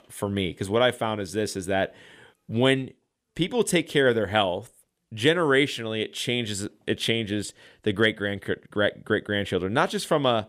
for me. Because what I found is this is that when people take care of their health, generationally it changes it changes the great-grand grandchildren not just from a